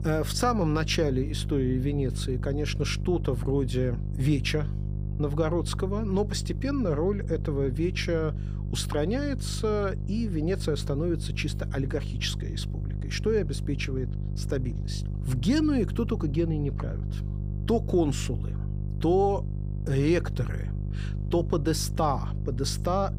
В самом начале истории Венеции, конечно, что-то вроде веча новгородского, но постепенно роль этого веча устраняется, и Венеция становится чисто олигархической республикой, что и обеспечивает стабильность. В Генуе кто только Гены не правит. То консулы, то ректоры, то подеста. Подеста